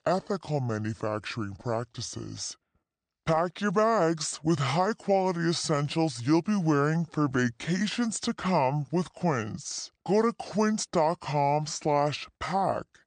ethical manufacturing practices. Pack your bags with high-quality essentials you'll be wearing for vacations to come with Quince. Go to quince.com/pack